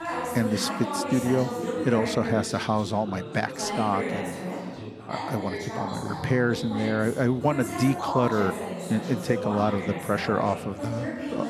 and this fit studio. It also has to house all my back stock, and I, I want to keep all my repairs in there. I, I want to declutter and, and take a lot of the pressure off of the